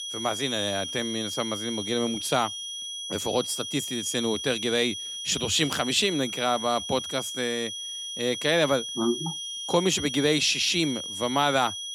ומאזין, אתם מנסה ומאזינים בגיל הממוצע, לפחות סטטיסטית אצלנו יותר גילאי 30-50, נקרא, בפודקאסט אה, אה, כאלה, אבל כל מי שבגילאי 60 ומעלה